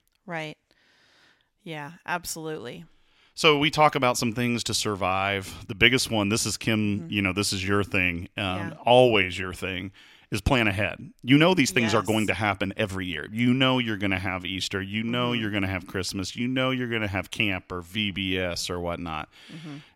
right Yeah, absolutely. So we talk about some things to survive. The biggest one this is Kim, mm-hmm. you know this is your thing um, yeah. always your thing is plan ahead you know these things yes. are going to happen every year you know you're going to have easter you know you're going to have christmas you know you're going to have camp or vbs or whatnot mm-hmm.